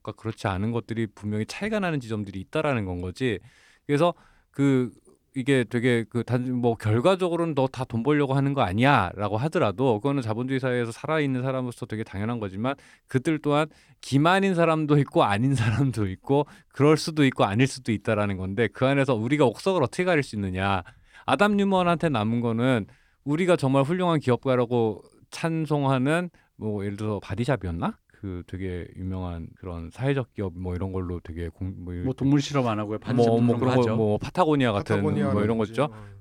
그렇지 않은 것들이 분명히 차이가 나는 지점들이 있다라는 건 거지. 그래서 그, 이게 되게 그단지뭐 결과적으로는 너다돈 벌려고 하는 거 아니야라고 하더라도 그거는 자본주의 사회에서 살아있는 사람으로서 되게 당연한 거지만 그들 또한 기만인 사람도 있고 아닌 사람도 있고 그럴 수도 있고 아닐 수도 있다라는 건데 그 안에서 우리가 옥석을 어떻게 가릴 수 있느냐 아담 유먼한테 남은 거는 우리가 정말 훌륭한 기업가라고 찬송하는 뭐 예를 들어서 바디샵이었나? 그 되게 유명한 그런 사회적 기업 뭐 이런 걸로 되게 뭐, 뭐 동물 실험 안 하고요 뭐, 뭐, 하죠. 뭐 파타고니아, 파타고니아 같은 뭐 이런 거지, 거죠